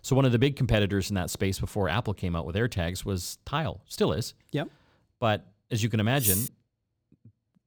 So one of the big competitors in that space before Apple came out with AirTags was Tile. Still is. Yep. But as you can imagine,